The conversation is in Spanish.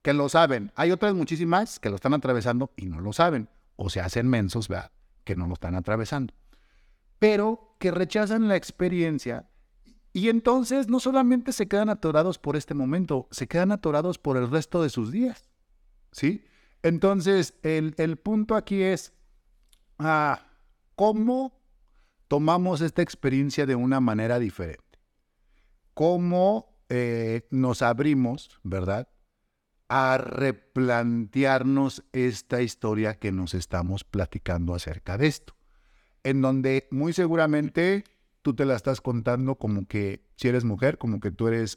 Que lo saben. Hay otras muchísimas que lo están atravesando y no lo saben. O se hacen mensos, ¿verdad? Que no lo están atravesando. Pero que rechazan la experiencia. Y entonces no solamente se quedan atorados por este momento, se quedan atorados por el resto de sus días. ¿Sí? Entonces, el, el punto aquí es: ah, ¿cómo.? Tomamos esta experiencia de una manera diferente. ¿Cómo eh, nos abrimos, verdad, a replantearnos esta historia que nos estamos platicando acerca de esto? En donde muy seguramente tú te la estás contando como que si eres mujer, como que tú eres